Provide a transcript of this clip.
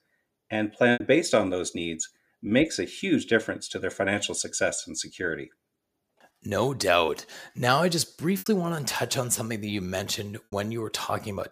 and plan based on those needs makes a huge difference to their financial success and security no doubt now i just briefly want to touch on something that you mentioned when you were talking